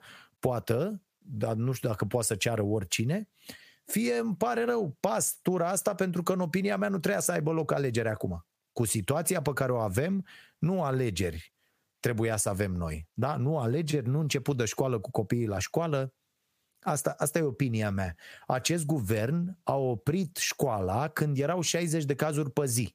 poată, dar nu știu dacă poate să ceară oricine, fie îmi pare rău pas tura asta pentru că, în opinia mea, nu treia să aibă loc alegere acum. Cu situația pe care o avem, nu alegeri. Trebuia să avem noi. Da? Nu alegeri, nu început de școală cu copiii la școală. Asta, asta e opinia mea. Acest guvern a oprit școala când erau 60 de cazuri pe zi.